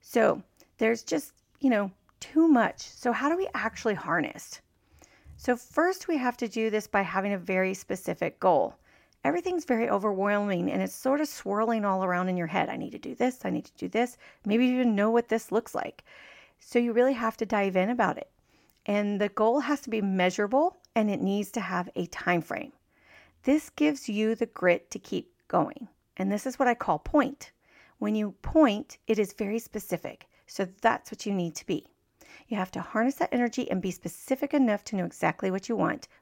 So there's just, you know, too much. So, how do we actually harness? So first we have to do this by having a very specific goal. Everything's very overwhelming and it's sort of swirling all around in your head. I need to do this, I need to do this. Maybe you don't know what this looks like. So you really have to dive in about it. And the goal has to be measurable and it needs to have a time frame. This gives you the grit to keep going. And this is what I call point. When you point, it is very specific. So that's what you need to be you have to harness that energy and be specific enough to know exactly what you want,